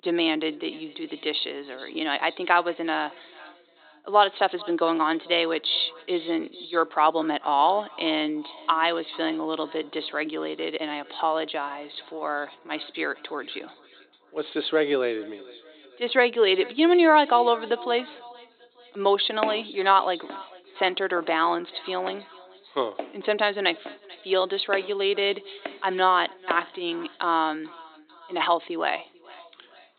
demanded that you do the dishes or you know i think i was in a a lot of stuff has been going on today which isn't your problem at all and i was feeling a little bit dysregulated and i apologize for my spirit towards you what's dysregulated mean dysregulated you know when you're like all over the place emotionally you're not like centered or balanced feeling huh. and sometimes when i feel dysregulated i'm not acting um, in a healthy way